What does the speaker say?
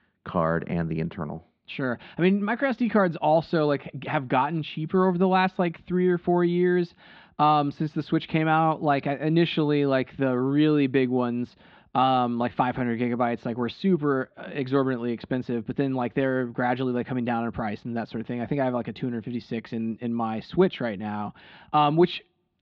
card and the internal. Sure. I mean, micro SD cards also like have gotten cheaper over the last like three or four years um, since the Switch came out. Like initially, like the really big ones, um, like 500 gigabytes, like were super exorbitantly expensive. But then, like they're gradually like coming down in price and that sort of thing. I think I have like a 256 in in my Switch right now, um, which